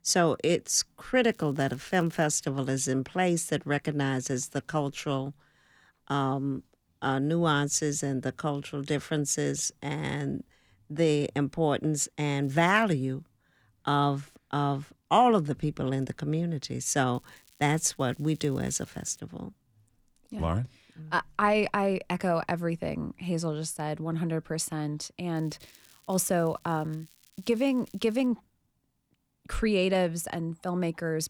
So it's critical that a film festival is in place that recognizes the cultural um, uh, nuances and the cultural differences, and the importance and value of of all of the people in the community. So that's what we do as a festival. Yeah. Lauren, I, I echo everything Hazel just said, one hundred percent. And also um, giving giving creatives and filmmakers,